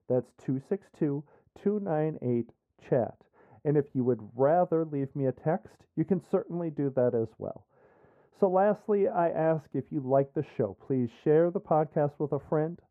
That's 262 298 chat. And if you would rather leave me a text, you can certainly do that as well. So, lastly, I ask if you like the show, please share the podcast with a friend.